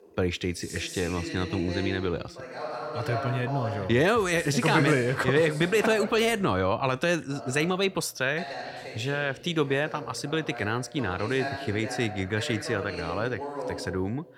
prejštejci ještě vlastně na tom území nebyli asi. A to je úplně jedno, že jo? Je, říkám, jako Biblii, jako... je, je, to je úplně jedno, jo, ale to je zajímavý postřeh, že v té době tam asi byly ty kenánský národy, ty Chyvejci, gigašejci a tak dále, těch sedm,